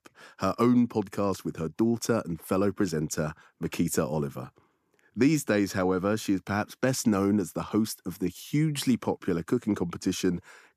her own podcast with her daughter and fellow presenter, Makita Oliver. These days, however, she is perhaps best known as the host of the hugely popular cooking competition,